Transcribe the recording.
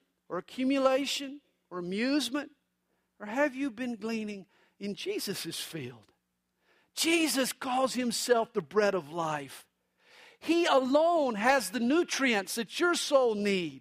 or accumulation or amusement? Or have you been gleaning in Jesus' field? Jesus calls himself the bread of life. He alone has the nutrients that your soul